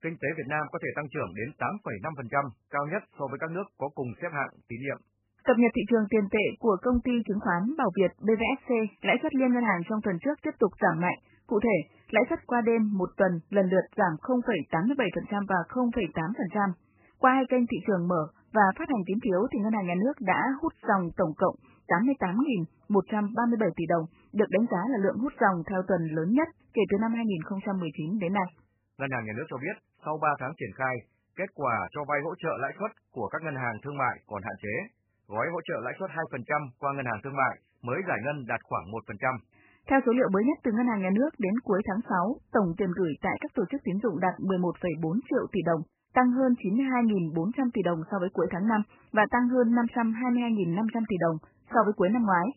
kinh tế Việt Nam có thể tăng trưởng đến 8,5%, cao nhất so với các nước có cùng xếp hạng tín nhiệm. Cập nhật thị trường tiền tệ của công ty chứng khoán Bảo Việt BVSC, lãi suất liên ngân hàng trong tuần trước tiếp tục giảm mạnh. Cụ thể, lãi suất qua đêm một tuần lần lượt giảm 0,87% và 0,8%. Qua hai kênh thị trường mở và phát hành tín phiếu thì ngân hàng nhà nước đã hút dòng tổng cộng 88.137 tỷ đồng, được đánh giá là lượng hút dòng theo tuần lớn nhất kể từ năm 2019 đến nay. Ngân hàng nhà nước cho biết, sau 3 tháng triển khai, kết quả cho vay hỗ trợ lãi suất của các ngân hàng thương mại còn hạn chế gói hỗ trợ lãi suất 2% qua ngân hàng thương mại mới giải ngân đạt khoảng 1%. Theo số liệu mới nhất từ Ngân hàng Nhà nước, đến cuối tháng 6, tổng tiền gửi tại các tổ chức tín dụng đạt 11,4 triệu tỷ đồng, tăng hơn 92.400 tỷ đồng so với cuối tháng 5 và tăng hơn 522.500 tỷ đồng so với cuối năm ngoái.